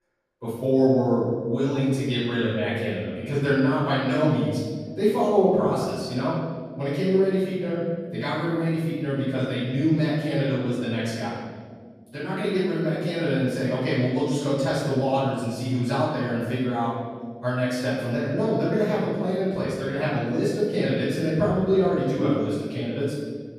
before were willing to get rid of matt canada because they're not by no means they follow a process you know when it came to randy fiechner they got rid of randy fiechner because they knew matt canada was the next guy they're not going to get rid of matt canada and say okay well we'll just go test the waters and see who's out there and figure out our next step from there no they're going to have a plan in place they're going to have a list of candidates and they probably already do have a list of candidates but